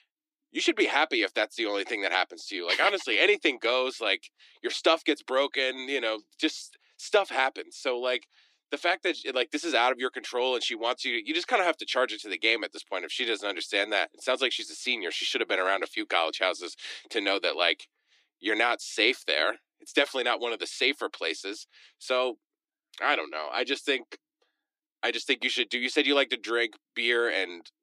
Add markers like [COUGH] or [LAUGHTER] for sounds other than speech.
you should be happy if that's the only thing that happens to you. Like, honestly, [LAUGHS] anything goes, like, your stuff gets broken, you know, just, stuff happens so like the fact that like this is out of your control and she wants you you just kind of have to charge it to the game at this point if she doesn't understand that it sounds like she's a senior she should have been around a few college houses to know that like you're not safe there it's definitely not one of the safer places so i don't know i just think i just think you should do you said you like to drink beer and